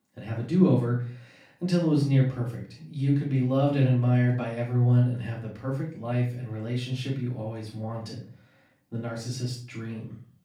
and have a do over until it was near perfect you could be loved and admired by everyone and have the perfect life and relationship you always wanted the narcissist dream